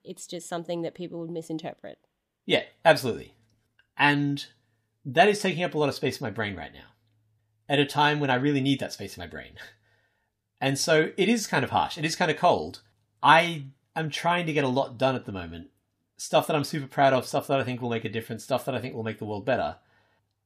It's just something that people would misinterpret. Yeah, absolutely. And that is taking up a lot of space in my brain right now at a time when i really need that space in my brain. And so it is kind of harsh. It is kind of cold. I am trying to get a lot done at the moment. Stuff that i'm super proud of, stuff that i think will make a difference, stuff that i think will make the world better.